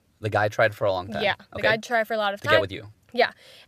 The guy tried for a long time. Yeah. Okay. The guy tried for a lot of to time. To get with you. Yeah,